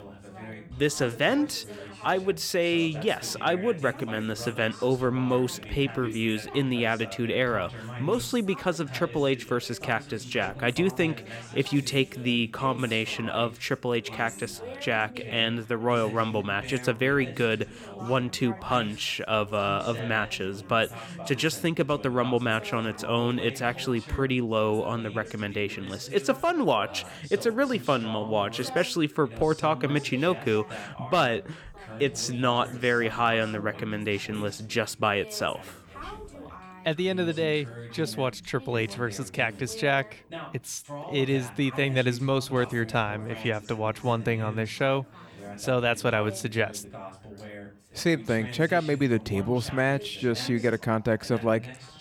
this event... I would say yes. I would recommend this event over most pay-per-views in the Attitude era, mostly because of Triple H versus Cactus Jack. I do think if you take the combination of Triple H, Cactus Jack, and the Royal Rumble match, it's a very good one-two punch of uh, of matches. But to just think about the Rumble match on its own, it's actually pretty low on the recommendation list. It's a fun watch. It's a really fun watch, especially for poor and Michinoku. But it's not very high on the recommendation list just by itself. At the end of the day, just watch Triple H versus Cactus Jack. It's it is the thing that is most worth your time if you have to watch one thing on this show. So that's what I would suggest. Same thing. Check out maybe the tables match just so you get a context of like